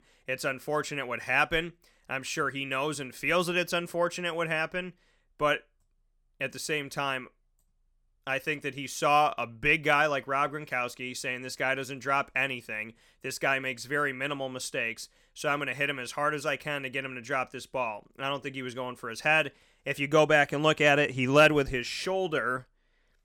It's unfortunate what happened. I'm sure he knows and feels that it's unfortunate what happened. But at the same time, I think that he saw a big guy like Rob Gronkowski saying, This guy doesn't drop anything. This guy makes very minimal mistakes. So I'm going to hit him as hard as I can to get him to drop this ball. And I don't think he was going for his head. If you go back and look at it, he led with his shoulder.